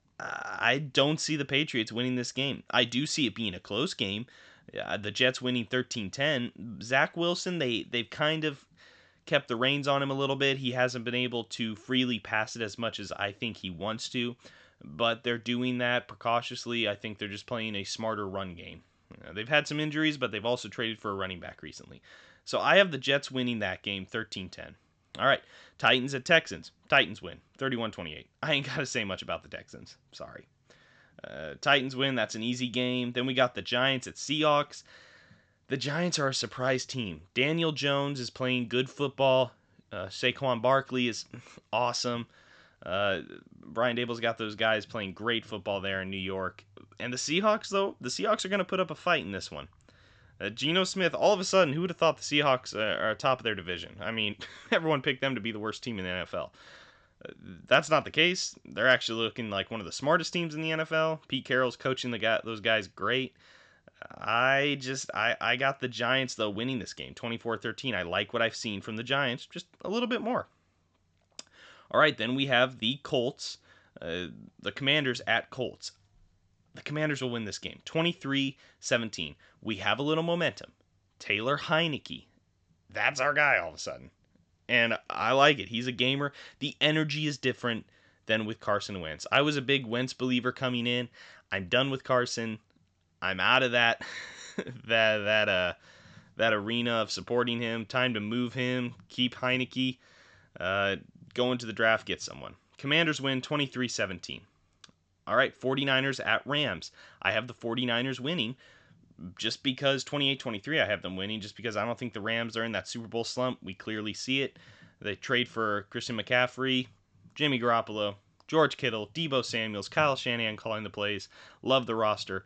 I don't see the Patriots winning this game. I do see it being a close game. The Jets winning 13 10. Zach Wilson, they, they've kind of kept the reins on him a little bit. He hasn't been able to freely pass it as much as I think he wants to, but they're doing that precautiously. I think they're just playing a smarter run game. They've had some injuries, but they've also traded for a running back recently. So, I have the Jets winning that game 13 10. All right, Titans at Texans. Titans win 31 28. I ain't got to say much about the Texans. Sorry. Uh, Titans win. That's an easy game. Then we got the Giants at Seahawks. The Giants are a surprise team. Daniel Jones is playing good football, uh, Saquon Barkley is awesome. Uh, Brian Dable's got those guys playing great football there in New York. And the Seahawks, though, the Seahawks are going to put up a fight in this one. Uh, gino smith all of a sudden who would have thought the seahawks uh, are top of their division i mean everyone picked them to be the worst team in the nfl uh, that's not the case they're actually looking like one of the smartest teams in the nfl pete carroll's coaching the guy those guys great i just i i got the giants though winning this game 24-13 i like what i've seen from the giants just a little bit more all right then we have the colts uh, the commanders at colts the commanders will win this game. 23-17. We have a little momentum. Taylor Heineke. That's our guy all of a sudden. And I like it. He's a gamer. The energy is different than with Carson Wentz. I was a big Wentz believer coming in. I'm done with Carson. I'm out of that that, that uh that arena of supporting him. Time to move him, keep Heineke. Uh, go into the draft, get someone. Commanders win 23 17. All right, 49ers at Rams. I have the 49ers winning, just because 28-23. I have them winning, just because I don't think the Rams are in that Super Bowl slump. We clearly see it. They trade for Christian McCaffrey, Jimmy Garoppolo, George Kittle, Debo Samuel's, Kyle Shanahan calling the plays. Love the roster uh,